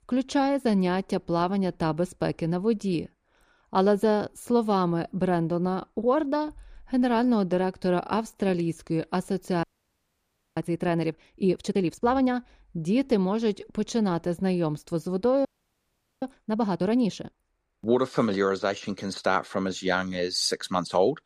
включає заняття плавання та безпеки на воді. Але, за словами Брендона Уорда, генерального директора Австралійської асоціації тренерів і вчителів з плавання, діти можуть починати знайомство з водою набагато раніше. Water familiarization can start from as young as 6 months old.